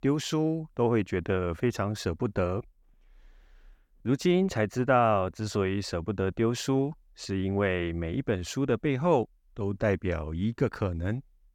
书，都会觉得非常舍不得。如今才知道，之所以舍不得丢书，是因为每一本书的背后都代表一个可能